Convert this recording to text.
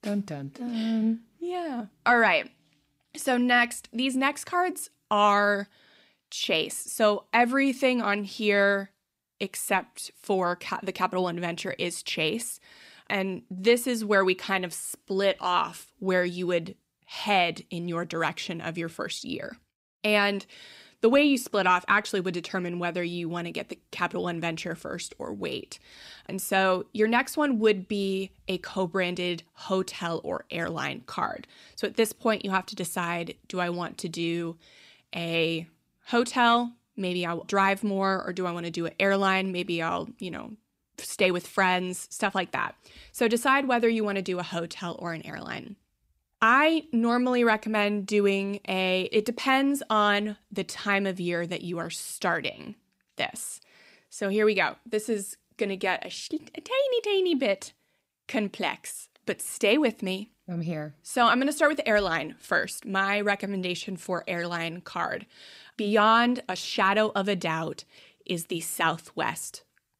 Dun dun dun. Yeah. All right. So next, these next cards. Are chase. So everything on here except for ca- the Capital One Venture is chase. And this is where we kind of split off where you would head in your direction of your first year. And the way you split off actually would determine whether you want to get the Capital One Venture first or wait. And so your next one would be a co branded hotel or airline card. So at this point, you have to decide do I want to do. A hotel, maybe I will drive more, or do I want to do an airline? Maybe I'll, you know, stay with friends, stuff like that. So decide whether you want to do a hotel or an airline. I normally recommend doing a, it depends on the time of year that you are starting this. So here we go. This is going to get a tiny, tiny bit complex, but stay with me. I'm here. So I'm going to start with the airline first. My recommendation for airline card, beyond a shadow of a doubt, is the Southwest